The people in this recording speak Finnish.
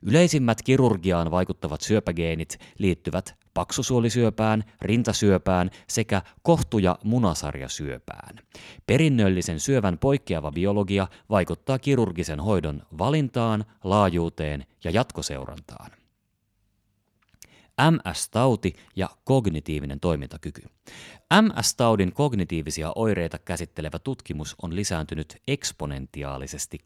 Yleisimmät kirurgiaan vaikuttavat syöpägeenit liittyvät paksusuolisyöpään, rintasyöpään sekä kohtuja ja munasarjasyöpään. Perinnöllisen syövän poikkeava biologia vaikuttaa kirurgisen hoidon valintaan, laajuuteen ja jatkoseurantaan. MS-tauti ja kognitiivinen toimintakyky. MS-taudin kognitiivisia oireita käsittelevä tutkimus on lisääntynyt eksponentiaalisesti